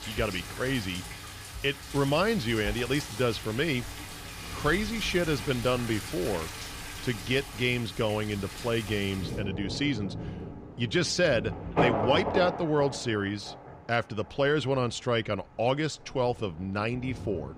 you got to be crazy. It reminds you, Andy, at least it does for me, crazy shit has been done before to get games going and to play games and to do seasons. You just said they wiped out the world series after the players went on strike on august 12th of 94